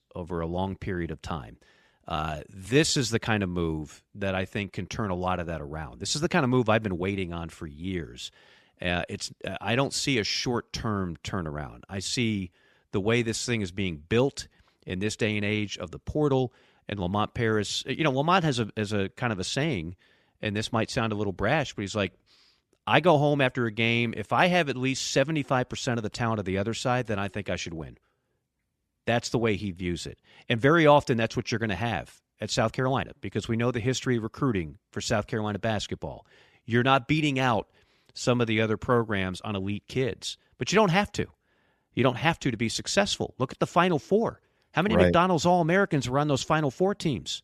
over a long period of time. Uh, this is the kind of move that i think can turn a lot of that around. this is the kind of move i've been waiting on for years. Uh, it's, i don't see a short-term turnaround. i see the way this thing is being built. In this day and age of the portal and Lamont Paris, you know, Lamont has a, has a kind of a saying, and this might sound a little brash, but he's like, I go home after a game. If I have at least 75% of the talent of the other side, then I think I should win. That's the way he views it. And very often that's what you're going to have at South Carolina because we know the history of recruiting for South Carolina basketball. You're not beating out some of the other programs on elite kids, but you don't have to. You don't have to to be successful. Look at the Final Four. How many right. McDonald's All Americans were on those Final Four teams?